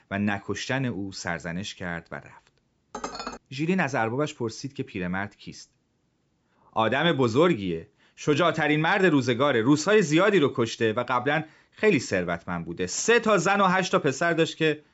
و نکشتن او سرزنش کرد و رفت ژیلین از اربابش پرسید که پیرمرد کیست آدم بزرگیه شجاعترین مرد روزگاره روسای زیادی رو کشته و قبلا خیلی ثروتمند بوده سه تا زن و هشت تا پسر داشت که